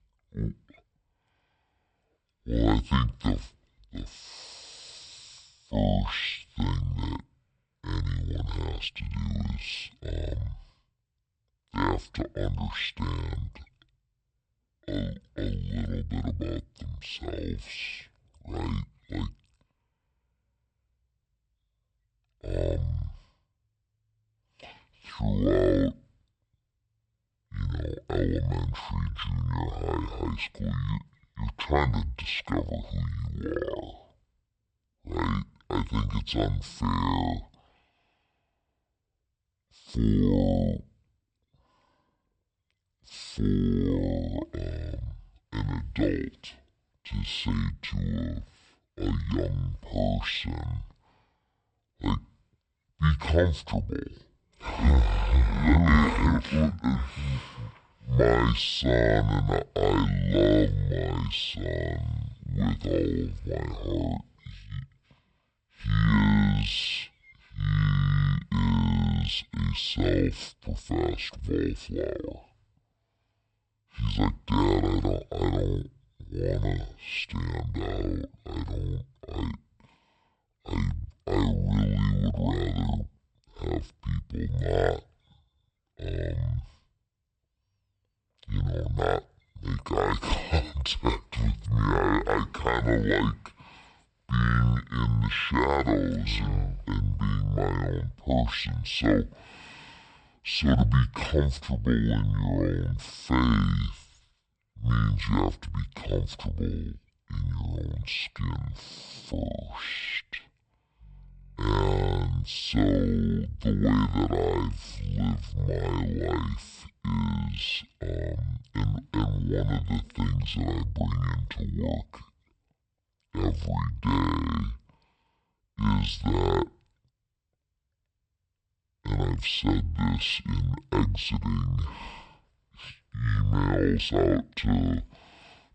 well, I think the the first thing that anyone has to do is um, they have to understand a, a little bit about themselves, right? Like um, throughout you know elementary, junior, high, high school, you're you're trying to discover who you are, right? I think it's unfair for for um, an adult to say to a, a young person. Be comfortable. like, like, my son and I love my son with all of my heart. He he is he is a self-professed wallflower. He's like dad. I don't I don't want to stand out. I don't I I I really would rather have people not, um, you know, not make eye contact with me. I, I kind of like being in the shadows yeah. and, and being my own person. So so to be comfortable in your own faith means you have to be comfortable in your own skin first. And so, the way that I've lived my life is, um, and, and one of the things that I bring into work every day is that, and I've said this in exiting emails out to,